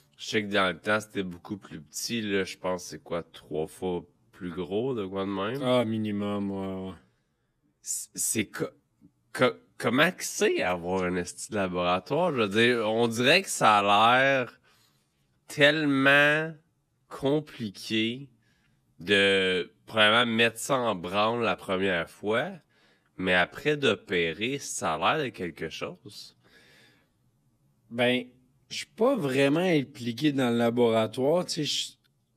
sais que dans le temps, c'était beaucoup plus petit. Là, Je pense que c'est quoi, trois fois plus gros de quoi de même? Ah, minimum, ouais, ouais. C'est co- co- comment que c'est avoir un laboratoire? Je de laboratoire? On dirait que ça a l'air tellement compliqué de probablement mettre ça en branle la première fois, mais après d'opérer, ça a l'air de quelque chose. Bien, je ne suis pas vraiment impliqué dans le laboratoire. Tu sais, je,